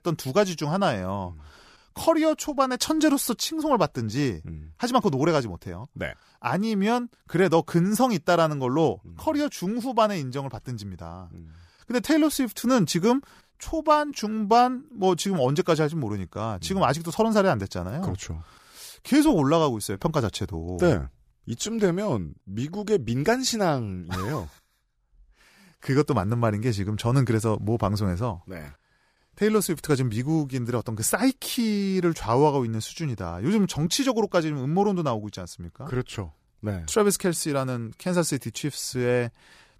두 가지 중 하나예요. 음. 커리어 초반에 천재로서 칭송을 받든지 음. 하지만 그 오래 가지 못해요. 네. 아니면 그래 너 근성 있다라는 걸로 음. 커리어 중후반에 인정을 받든지입니다. 음. 근데 테일러 스위프트는 지금 초반 중반 뭐 지금 언제까지 할지 모르니까 지금 음. 아직도 서른 살이 안 됐잖아요. 그렇죠. 계속 올라가고 있어요 평가 자체도. 네 이쯤 되면 미국의 민간 신앙이에요. 그것도 맞는 말인 게 지금 저는 그래서 뭐 방송에서. 네. 테일러 스위프트가 지금 미국인들의 어떤 그 사이키를 좌우하고 있는 수준이다. 요즘 정치적으로까지 음모론도 나오고 있지 않습니까? 그렇죠. 네. 트래비스 켈시라는 켄사시티 프스의